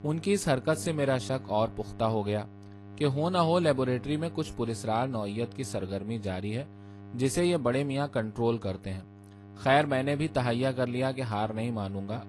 ان کی اس حرکت سے میرا شک اور پختہ ہو گیا کہ ہو نہ ہو لیبوریٹری میں کچھ پرسرار اسرار نوعیت کی سرگرمی جاری ہے جسے یہ بڑے میاں کنٹرول کرتے ہیں خیر میں نے بھی تہیا کر لیا کہ ہار نہیں مانوں گا